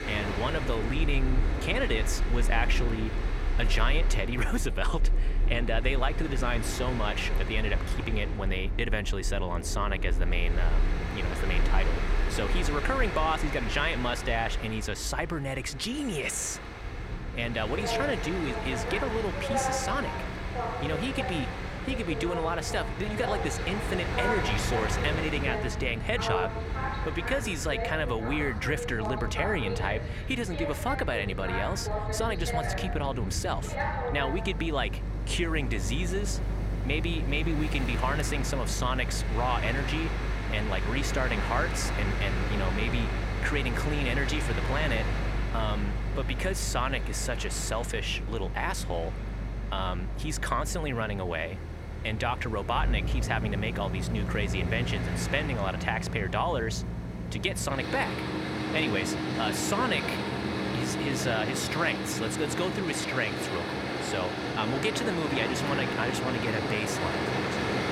And one of the leading candidates was actually a giant Teddy Roosevelt. And uh, they liked the design so much that they ended up keeping it when they did eventually settle on Sonic as the main, um, you know, as the main title so he's a recurring boss he's got a giant mustache and he's a cybernetics genius and uh, what he's trying to do is, is get a little piece of sonic you know he could be he could be doing a lot of stuff you got like this infinite energy source emanating out this dang hedgehog but because he's like kind of a weird drifter libertarian type he doesn't give a fuck about anybody else sonic just wants to keep it all to himself now we could be like curing diseases maybe maybe we can be harnessing some of sonic's raw energy and like restarting hearts, and and you know maybe creating clean energy for the planet, um, but because Sonic is such a selfish little asshole, um, he's constantly running away, and Doctor Robotnik keeps having to make all these new crazy inventions and spending a lot of taxpayer dollars to get Sonic back. Anyways, uh, Sonic his his, uh, his strengths. let's let's go through his strengths real quick. So um, we'll get to the movie. I just want I just want to get a baseline for this dude.